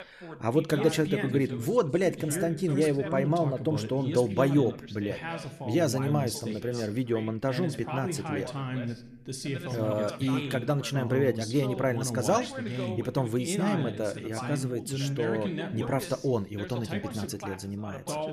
А вот когда человек такой говорит, вот, блядь, Константин, я его поймал на том, что он долбоеб, блядь. Я занимаюсь там, например, видеомонтажом 15 лет. И когда начинаем проверять, а где я неправильно сказал, и потом выясняем это, и оказывается, что неправ-то он, и вот он этим 15 лет занимается.